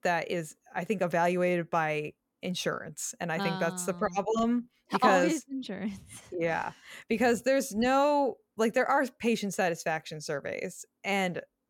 that is i think evaluated by insurance and i uh, think that's the problem because always insurance yeah because there's no like there are patient satisfaction surveys and